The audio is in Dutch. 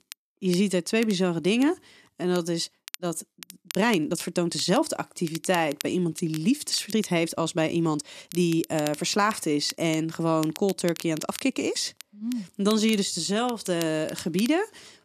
je ziet daar twee bizarre dingen, en dat is... Dat brein, dat vertoont dezelfde activiteit bij iemand die liefdesverdriet heeft... als bij iemand die uh, verslaafd is en gewoon cold turkey aan het afkikken is. Mm. Dan zie je dus dezelfde gebieden